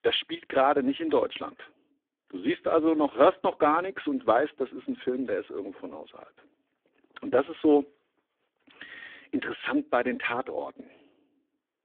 das spielt gerade nicht in Deutschland. Du siehst also noch, hörst noch gar nichts und weißt, das ist ein Film, der ist irgendwo von außerhalb. Und das ist so interessant bei den Tatorten.